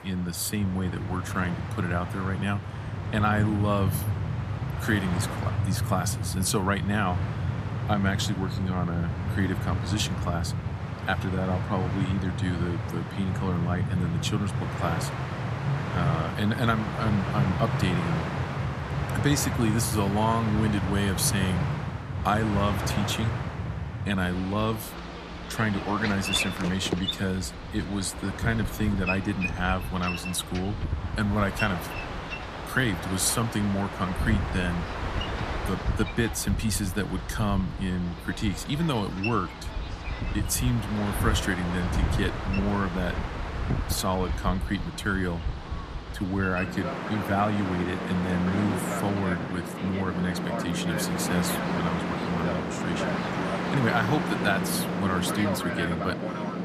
in the same way that we're trying to put it out there right now. And I love creating these cl- these classes. And so, right now, I'm actually working on a creative composition class. After that, I'll probably either do the, the painting, color, and light, and then the children's book class. Uh, and and I'm, I'm, I'm updating them. And basically, this is a long winded way of saying I love teaching and I love trying to organize this information because it was the kind of thing that I didn't have when I was in school. And what I kind of craved was something more concrete than the, the bits and pieces that would come in critiques. Even though it worked, it seemed more frustrating than to get more of that solid concrete material to where i could evaluate it and then move forward with more of an expectation of success when i was working on an illustration anyway i hope that that's what our students are getting but